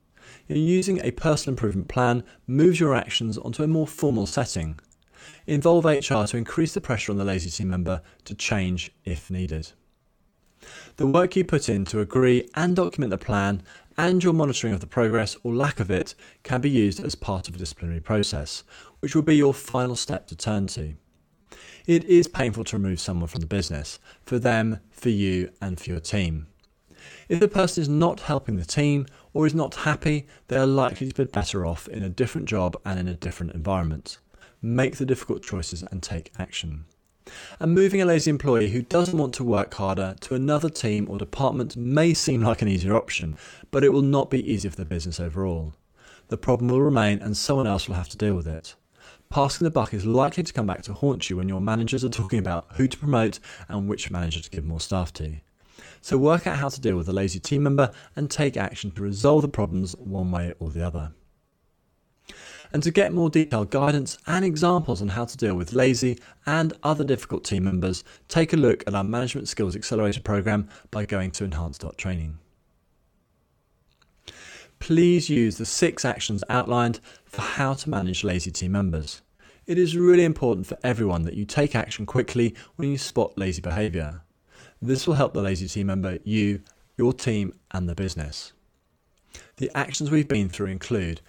In using a personal improvement plan, moves your actions onto a more formal setting. Involve HR to increase the pressure on the lazy team member to change if needed. The work you put in to agree and document the plan. And your monitoring of the progress or lack of it can be used as part of a disciplinary process, which will be your final step to turn to. It is painful to remove someone from the business for them, for you, and for your team. If the person is not helping the team or is not happy, they are likely to be better off in a different job and in a different environment. Make the difficult choices and take action. And moving a lazy employee who doesn't want to work harder to another team or department may seem like an easier option, but it will not be easy for the business overall. The problem will remain and someone else will have to deal with it. Passing the buck is likely to come back to haunt you when your managers are talking about who to promote and which manager to give more staff to. So work out how to deal with a lazy team member and take action to resolve the problems one way or the other. And to get more detailed guidance and examples on how to deal with lazy and other difficult team members, take a look at our management skills accelerator program by going to enhance.training. Please use the six actions outlined for how to manage lazy team members. It is really important for everyone that you take action quickly when you spot lazy behavior. This will help the lazy team member, you, your team and the business. The actions we've been through include